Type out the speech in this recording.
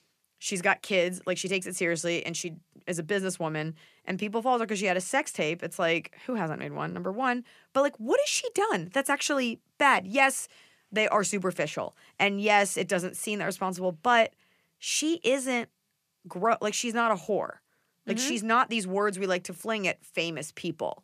She's got kids. Like she takes it seriously. And she is a businesswoman. And people fall her because she had a sex tape. It's like who hasn't made one? Number one. But like what has she done? That's actually bad. Yes." They are superficial, and yes, it doesn't seem that responsible. But she isn't, gr- like she's not a whore, like mm-hmm. she's not these words we like to fling at famous people.